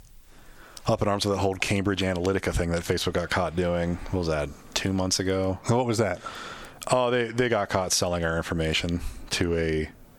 up in arms with that whole cambridge analytica thing that facebook got caught doing what was that two months ago what was that oh uh, they they got caught selling our information to a